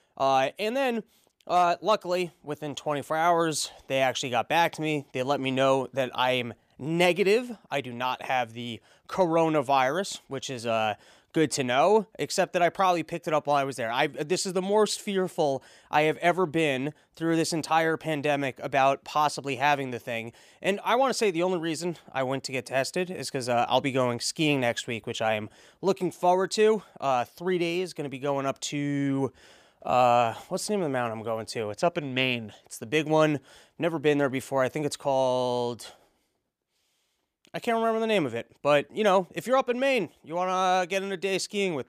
Uh, and then, uh, luckily, within 24 hours, they actually got back to me. They let me know that I'm. Negative. I do not have the coronavirus, which is uh, good to know, except that I probably picked it up while I was there. I, this is the most fearful I have ever been through this entire pandemic about possibly having the thing. And I want to say the only reason I went to get tested is because uh, I'll be going skiing next week, which I am looking forward to. Uh, three days, going to be going up to. Uh, what's the name of the mountain I'm going to? It's up in Maine. It's the big one. Never been there before. I think it's called. I can't remember the name of it, but you know, if you're up in Maine, you wanna get in a day skiing